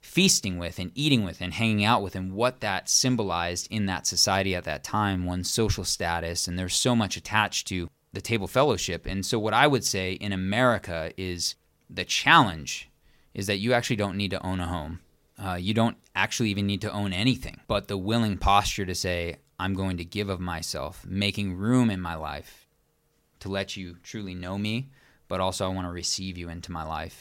feasting with and eating with and hanging out with, and what that symbolized in that society at that time—one social status—and there's so much attached to. The table fellowship. And so, what I would say in America is the challenge is that you actually don't need to own a home. Uh, you don't actually even need to own anything, but the willing posture to say, I'm going to give of myself, making room in my life to let you truly know me, but also I want to receive you into my life